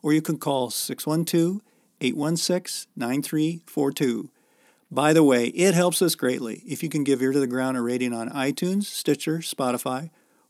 Or you can call 612-816-9342. By the way, it helps us greatly if you can give Ear to the Ground a rating on iTunes, Stitcher, Spotify,